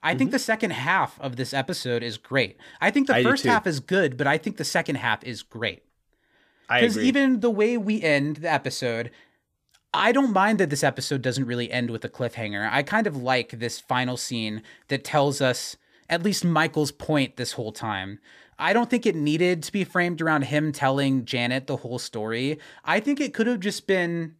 think the second half of this episode is great. I think the I first half is good, but I think the second half is great. I agree. Because even the way we end the episode, I don't mind that this episode doesn't really end with a cliffhanger. I kind of like this final scene that tells us at least Michael's point this whole time. I don't think it needed to be framed around him telling Janet the whole story. I think it could have just been